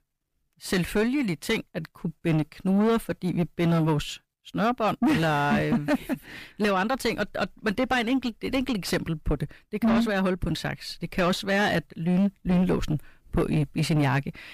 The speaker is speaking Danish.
selvfølgelig ting at kunne binde knuder, fordi vi binder vores snørbånd eller øh, lav andre ting. Og, og, men det er bare en enkelt, et enkelt eksempel på det. Det kan mm. også være at holde på en saks. Det kan også være at lyn, lynlåsen på i, i, sin jakke,